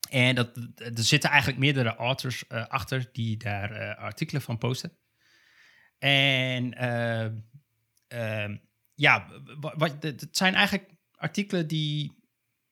En dat, dat, dat, er zitten eigenlijk meerdere authors uh, achter die daar uh, artikelen van posten. En uh, uh, ja, het wa, zijn eigenlijk artikelen die,